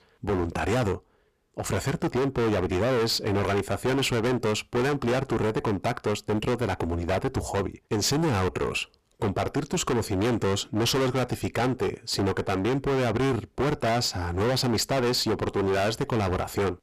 Voluntariado. Ofrecer tu tiempo y habilidades en organizaciones o eventos puede ampliar tu red de contactos dentro de la comunidad de tu hobby. Enseña a otros. Compartir tus conocimientos no solo es gratificante, sino que también puede abrir puertas a nuevas amistades y oportunidades de colaboración.